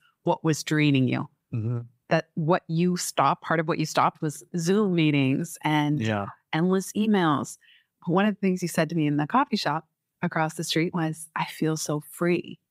what was draining you. Mm-hmm that what you stopped part of what you stopped was zoom meetings and yeah. endless emails one of the things you said to me in the coffee shop across the street was i feel so free